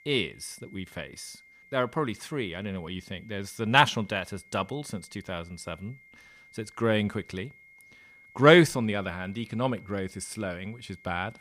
is that we face. There are probably three. I don't know what you think. There's the national debt has doubled since 2007 so it's growing quickly growth on the other hand economic growth is slowing which is bad